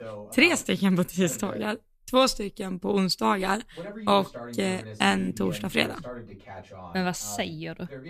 tre stycken på tisdagar, två stycken på onsdagar och en torsdag-fredag. Men vad säger du?